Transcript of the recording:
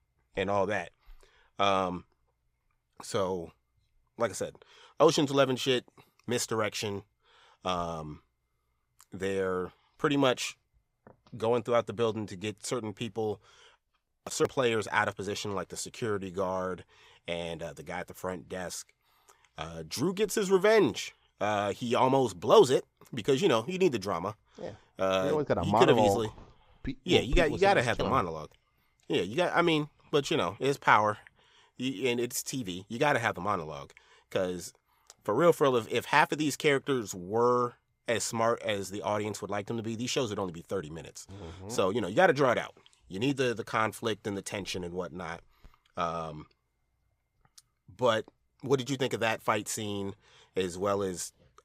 and all that um so like i said ocean's 11 shit misdirection um they're pretty much going throughout the building to get certain people certain players out of position like the security guard and uh, the guy at the front desk. Uh, Drew Gets his revenge. Uh, he almost blows it because you know, you need the drama. Yeah. Uh, you easily... pe- Yeah, you got you got to have China. the monologue. Yeah, you got I mean, but you know, it's power you, and it's TV. You got to have the monologue cuz for real for real, if half of these characters were as smart as the audience would like them to be, these shows would only be thirty minutes. Mm-hmm. So you know you got to draw it out. You need the the conflict and the tension and whatnot. Um, but what did you think of that fight scene? As well as